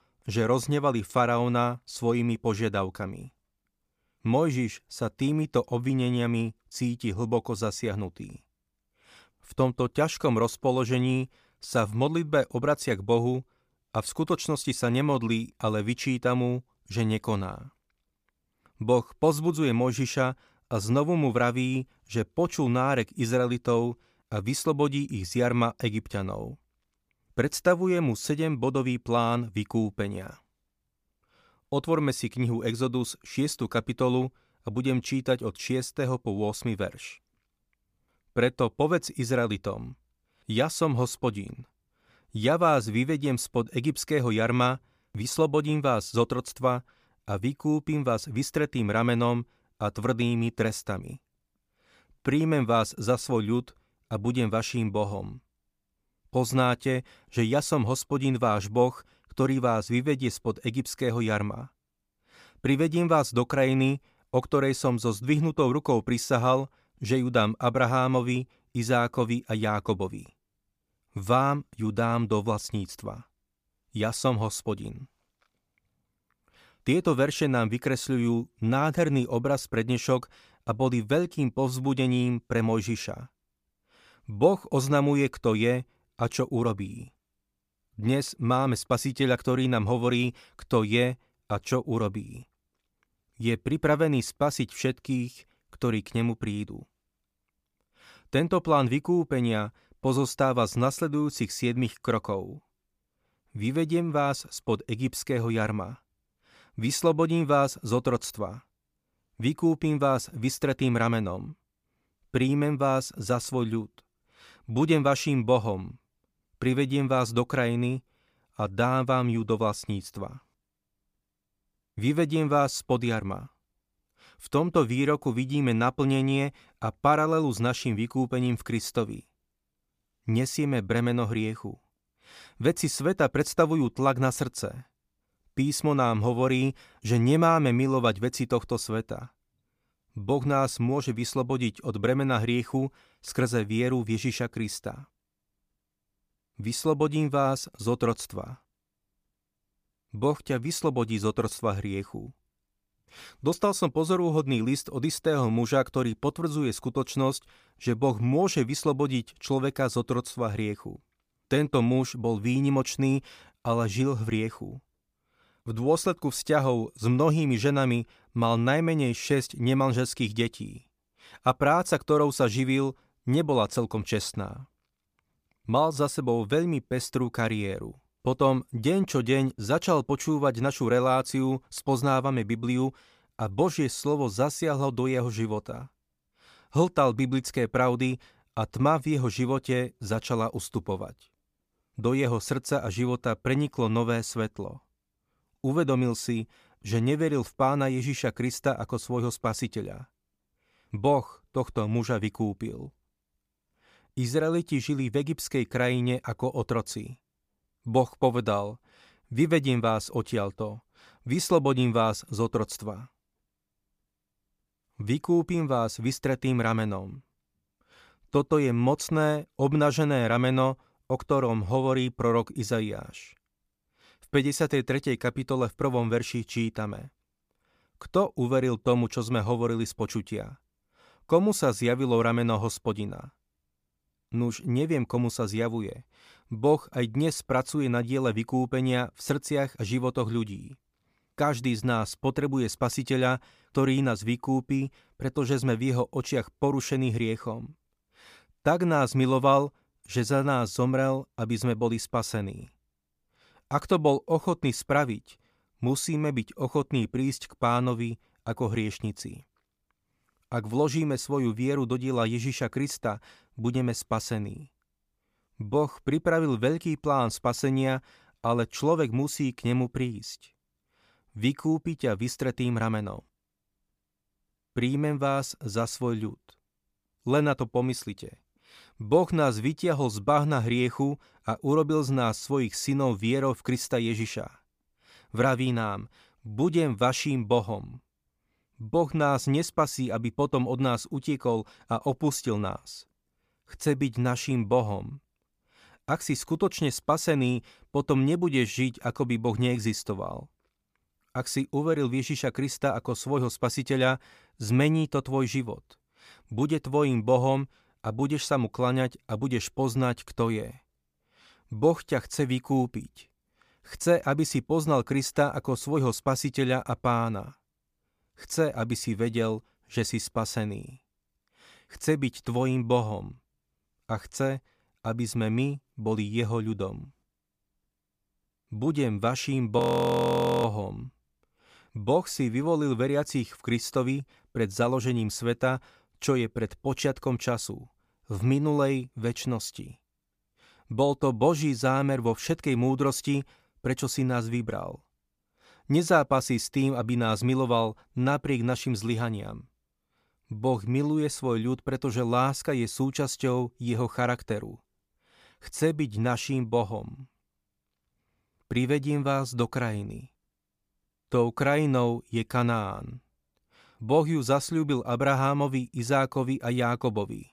že roznevali faraóna svojimi požiadavkami. Mojžiš sa týmito obvineniami cíti hlboko zasiahnutý. V tomto ťažkom rozpoložení sa v modlitbe obracia k Bohu a v skutočnosti sa nemodlí, ale vyčíta mu, že nekoná. Boh pozbudzuje Mojžiša a znovu mu vraví, že počul nárek Izraelitov a vyslobodí ich z jarma Egyptianov. Predstavuje mu 7 bodový plán vykúpenia. Otvorme si knihu Exodus 6. kapitolu a budem čítať od 6. po 8. verš. Preto povedz Izraelitom, ja som hospodín. Ja vás vyvediem spod egyptského jarma, vyslobodím vás z otroctva a vykúpim vás vystretým ramenom a tvrdými trestami. Príjmem vás za svoj ľud a budem vaším Bohom poznáte, že ja som hospodin váš boh, ktorý vás vyvedie spod egyptského jarma. Privedím vás do krajiny, o ktorej som so zdvihnutou rukou prisahal, že ju dám Abrahámovi, Izákovi a Jákobovi. Vám ju dám do vlastníctva. Ja som hospodin. Tieto verše nám vykresľujú nádherný obraz prednešok a boli veľkým povzbudením pre Mojžiša. Boh oznamuje, kto je, a čo urobí. Dnes máme spasiteľa, ktorý nám hovorí, kto je a čo urobí. Je pripravený spasiť všetkých, ktorí k nemu prídu. Tento plán vykúpenia pozostáva z nasledujúcich siedmých krokov. Vyvediem vás spod egyptského jarma. Vyslobodím vás z otroctva. Vykúpim vás vystretým ramenom. Príjmem vás za svoj ľud. Budem vaším Bohom, Privediem vás do krajiny a dám vám ju do vlastníctva. Vyvediem vás spod jarma. V tomto výroku vidíme naplnenie a paralelu s našim vykúpením v Kristovi. Nesieme bremeno hriechu. Veci sveta predstavujú tlak na srdce. Písmo nám hovorí, že nemáme milovať veci tohto sveta. Boh nás môže vyslobodiť od bremena hriechu skrze vieru v Ježiša Krista vyslobodím vás z otroctva. Boh ťa vyslobodí z otroctva hriechu. Dostal som pozorúhodný list od istého muža, ktorý potvrdzuje skutočnosť, že Boh môže vyslobodiť človeka z otroctva hriechu. Tento muž bol výnimočný, ale žil v hriechu. V dôsledku vzťahov s mnohými ženami mal najmenej 6 nemanželských detí. A práca, ktorou sa živil, nebola celkom čestná mal za sebou veľmi pestrú kariéru. Potom deň čo deň začal počúvať našu reláciu, spoznávame Bibliu a Božie slovo zasiahlo do jeho života. Hltal biblické pravdy a tma v jeho živote začala ustupovať. Do jeho srdca a života preniklo nové svetlo. Uvedomil si, že neveril v pána Ježiša Krista ako svojho spasiteľa. Boh tohto muža vykúpil. Izraeliti žili v egyptskej krajine ako otroci. Boh povedal, vyvedím vás odtiaľto, vyslobodím vás z otroctva. Vykúpim vás vystretým ramenom. Toto je mocné, obnažené rameno, o ktorom hovorí prorok Izaiáš. V 53. kapitole v prvom verši čítame. Kto uveril tomu, čo sme hovorili z počutia? Komu sa zjavilo rameno hospodina? nuž neviem, komu sa zjavuje. Boh aj dnes pracuje na diele vykúpenia v srdciach a životoch ľudí. Každý z nás potrebuje spasiteľa, ktorý nás vykúpi, pretože sme v jeho očiach porušení hriechom. Tak nás miloval, že za nás zomrel, aby sme boli spasení. Ak to bol ochotný spraviť, musíme byť ochotní prísť k pánovi ako hriešnici. Ak vložíme svoju vieru do diela Ježiša Krista, budeme spasení. Boh pripravil veľký plán spasenia, ale človek musí k nemu prísť. Vykúpiť a vystretým ramenom. Príjmem vás za svoj ľud. Len na to pomyslite. Boh nás vytiahol z bahna hriechu a urobil z nás svojich synov vierov v Krista Ježiša. Vraví nám, budem vaším Bohom. Boh nás nespasí, aby potom od nás utiekol a opustil nás. Chce byť naším Bohom. Ak si skutočne spasený, potom nebudeš žiť, ako by Boh neexistoval. Ak si uveril Ježiša Krista ako svojho spasiteľa, zmení to tvoj život. Bude tvojim Bohom a budeš sa mu klaňať a budeš poznať, kto je. Boh ťa chce vykúpiť. Chce, aby si poznal Krista ako svojho spasiteľa a pána. Chce, aby si vedel, že si spasený. Chce byť tvojim Bohom. A chce, aby sme my boli jeho ľudom. Budem vaším Bohom. Boh si vyvolil veriacich v Kristovi pred založením sveta, čo je pred počiatkom času, v minulej väčnosti. Bol to Boží zámer vo všetkej múdrosti, prečo si nás vybral nezápasí s tým, aby nás miloval napriek našim zlyhaniam. Boh miluje svoj ľud, pretože láska je súčasťou jeho charakteru. Chce byť naším Bohom. Privedím vás do krajiny. Tou krajinou je Kanaán. Boh ju zaslúbil Abrahámovi, Izákovi a Jákobovi.